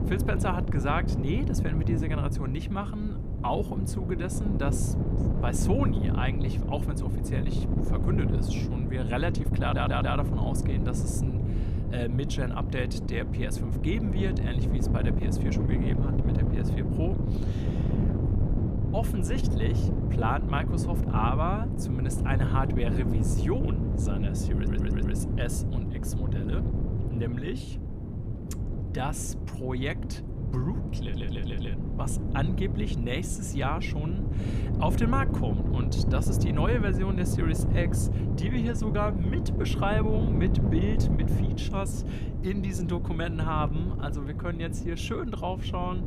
Phil Spencer hat gesagt, nee, das werden wir diese Generation nicht machen, auch im Zuge dessen, dass bei Sony eigentlich auch wenn es offiziell nicht verkündet ist, schon wir relativ klar davon ausgehen, dass es ein äh, mid Update der PS5 geben wird, ähnlich wie es bei der PS4 schon gegeben hat mit der PS4 Pro. Offensichtlich plant Microsoft aber zumindest eine Hardware Revision seiner Series S und X Modelle, nämlich das Projekt Brooklyn, was angeblich nächstes Jahr schon auf den Markt kommt. Und das ist die neue Version der Series X, die wir hier sogar mit Beschreibung, mit Bild, mit Features in diesen Dokumenten haben. Also wir können jetzt hier schön drauf schauen,